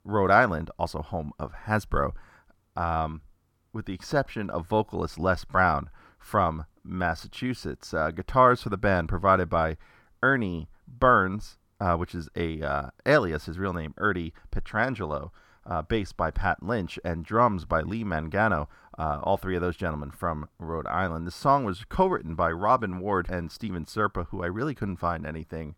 Rhode Island, also home of Hasbro, um, with the exception of vocalist Les Brown from Massachusetts. Uh, guitars for the band provided by Ernie Burns, uh, which is a uh, alias, his real name Ernie Petrangelo. Uh, bass by Pat Lynch and drums by Lee Mangano, uh, all three of those gentlemen from Rhode Island. The song was co written by Robin Ward and Stephen Serpa, who I really couldn't find anything